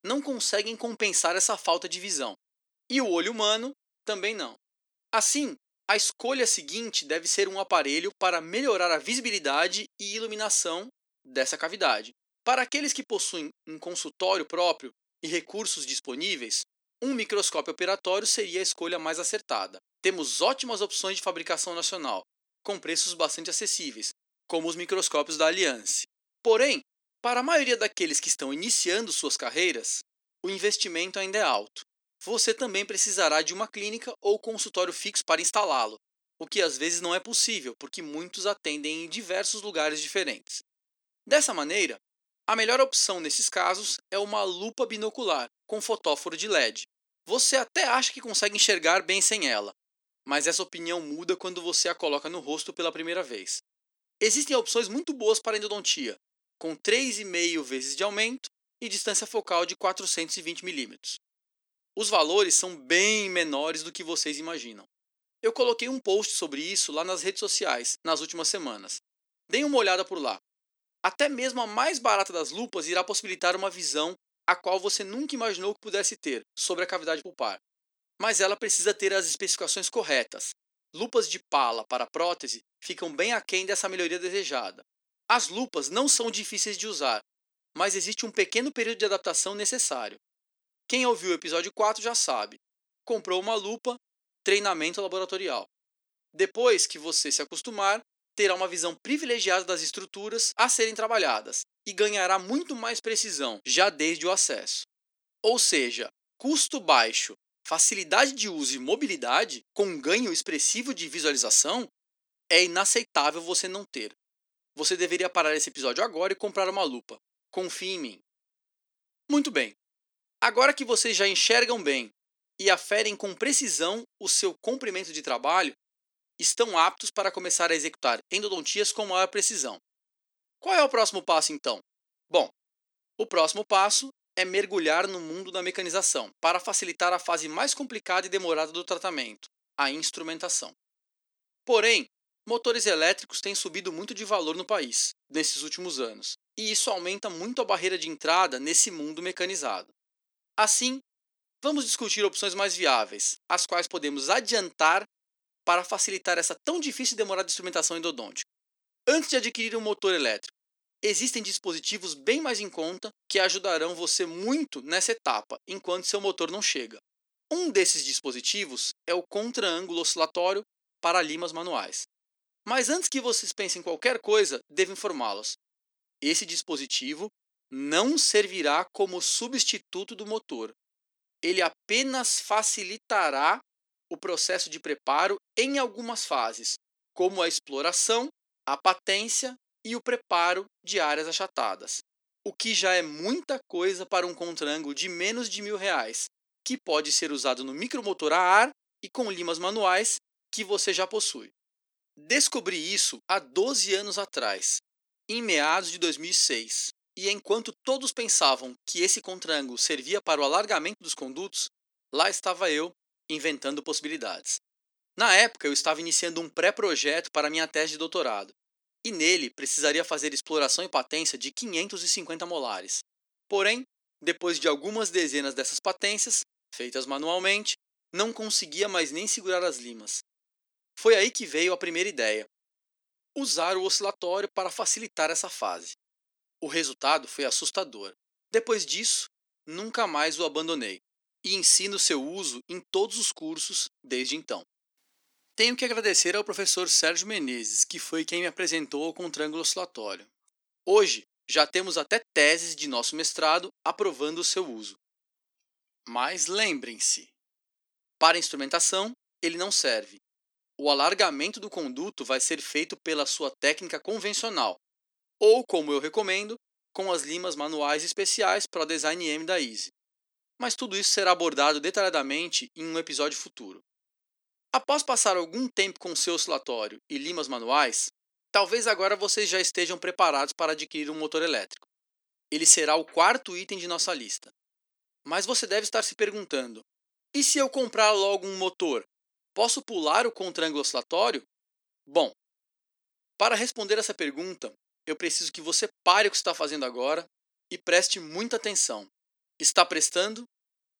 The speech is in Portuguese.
não conseguem compensar essa falta de visão. E o olho humano também não. Assim. A escolha seguinte deve ser um aparelho para melhorar a visibilidade e iluminação dessa cavidade. Para aqueles que possuem um consultório próprio e recursos disponíveis, um microscópio operatório seria a escolha mais acertada. Temos ótimas opções de fabricação nacional, com preços bastante acessíveis, como os microscópios da Alliance. Porém, para a maioria daqueles que estão iniciando suas carreiras, o investimento ainda é alto. Você também precisará de uma clínica ou consultório fixo para instalá-lo, o que às vezes não é possível porque muitos atendem em diversos lugares diferentes. Dessa maneira, a melhor opção nesses casos é uma lupa binocular com fotóforo de LED. Você até acha que consegue enxergar bem sem ela, mas essa opinião muda quando você a coloca no rosto pela primeira vez. Existem opções muito boas para a endodontia, com 3,5 vezes de aumento e distância focal de 420mm. Os valores são bem menores do que vocês imaginam. Eu coloquei um post sobre isso lá nas redes sociais, nas últimas semanas. Dêem uma olhada por lá. Até mesmo a mais barata das lupas irá possibilitar uma visão a qual você nunca imaginou que pudesse ter sobre a cavidade pulpar. Mas ela precisa ter as especificações corretas. Lupas de pala para prótese ficam bem aquém dessa melhoria desejada. As lupas não são difíceis de usar, mas existe um pequeno período de adaptação necessário. Quem ouviu o episódio 4 já sabe: comprou uma lupa, treinamento laboratorial. Depois que você se acostumar, terá uma visão privilegiada das estruturas a serem trabalhadas e ganhará muito mais precisão já desde o acesso. Ou seja, custo baixo, facilidade de uso e mobilidade, com ganho expressivo de visualização, é inaceitável você não ter. Você deveria parar esse episódio agora e comprar uma lupa. Confie em mim. Muito bem. Agora que vocês já enxergam bem e aferem com precisão o seu comprimento de trabalho, estão aptos para começar a executar endodontias com maior precisão. Qual é o próximo passo então? Bom, o próximo passo é mergulhar no mundo da mecanização para facilitar a fase mais complicada e demorada do tratamento, a instrumentação. Porém, motores elétricos têm subido muito de valor no país nesses últimos anos e isso aumenta muito a barreira de entrada nesse mundo mecanizado. Assim, vamos discutir opções mais viáveis, as quais podemos adiantar para facilitar essa tão difícil e demorada instrumentação endodôntica. Antes de adquirir um motor elétrico, existem dispositivos bem mais em conta que ajudarão você muito nessa etapa enquanto seu motor não chega. Um desses dispositivos é o contraângulo oscilatório para limas manuais. Mas antes que vocês pensem em qualquer coisa, devo informá-los: esse dispositivo não servirá como substituto do motor. Ele apenas facilitará o processo de preparo em algumas fases, como a exploração, a patência e o preparo de áreas achatadas. O que já é muita coisa para um contrângulo de menos de mil reais, que pode ser usado no micromotor a ar e com limas manuais que você já possui. Descobri isso há 12 anos atrás, em meados de 2006. E enquanto todos pensavam que esse contrângulo servia para o alargamento dos condutos, lá estava eu inventando possibilidades. Na época, eu estava iniciando um pré-projeto para minha tese de doutorado e, nele, precisaria fazer exploração e patência de 550 molares. Porém, depois de algumas dezenas dessas patências, feitas manualmente, não conseguia mais nem segurar as limas. Foi aí que veio a primeira ideia usar o oscilatório para facilitar essa fase. O resultado foi assustador. Depois disso, nunca mais o abandonei e ensino seu uso em todos os cursos desde então. Tenho que agradecer ao professor Sérgio Menezes, que foi quem me apresentou o Contrângulo Oscilatório. Hoje já temos até teses de nosso mestrado aprovando o seu uso. Mas lembrem-se: para a instrumentação ele não serve. O alargamento do conduto vai ser feito pela sua técnica convencional. Ou, como eu recomendo, com as limas manuais especiais para o design M da Easy. Mas tudo isso será abordado detalhadamente em um episódio futuro. Após passar algum tempo com o seu oscilatório e limas manuais, talvez agora vocês já estejam preparados para adquirir um motor elétrico. Ele será o quarto item de nossa lista. Mas você deve estar se perguntando: e se eu comprar logo um motor, posso pular o contrângulo oscilatório? Bom, para responder essa pergunta, eu preciso que você pare o que está fazendo agora e preste muita atenção. Está prestando?